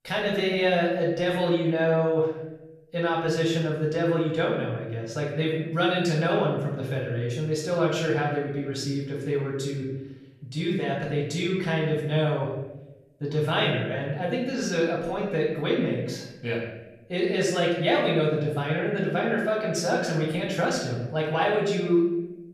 Kind of a, a a devil you know in opposition of the devil you don't know, I guess. Like they've run into no one from the federation. They still aren't sure how they would be received if they were to do that, but they do kind of know the diviner. And I think this is a, a point that Gwyn makes. Yeah. It is like, yeah, we know the diviner and the diviner fucking sucks and we can't trust him. Like why would you